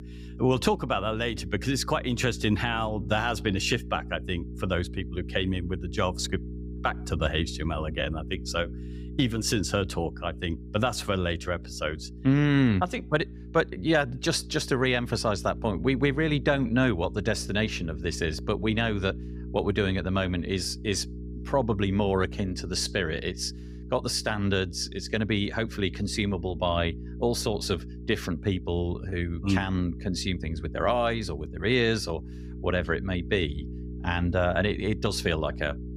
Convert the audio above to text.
we'll talk about that later because it's quite interesting how there has been a shift back. I think for those people who came in with the JavaScript back to the HTML again. I think so. Even since her talk, I think. But that's for later episodes. Mm. I think. But it, but yeah, just just to re-emphasize that point, we, we really don't know what the destination of this is, but we know that what we're doing at the moment is is probably more akin to the spirit. It's got the standards it's going to be hopefully consumable by all sorts of different people who mm. can consume things with their eyes or with their ears or whatever it may be and uh, and it, it does feel like a